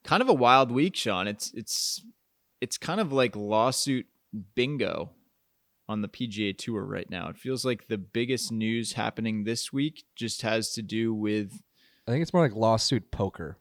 kind of a wild week sean it's it's it's kind of like lawsuit bingo on the pga tour right now it feels like the biggest news happening this week just has to do with I think it's more like lawsuit poker.